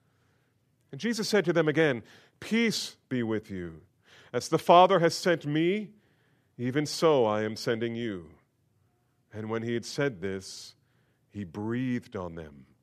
And Jesus said to them again, Peace be with you. As the Father has sent me, even so I am sending you. And when he had said this, he breathed on them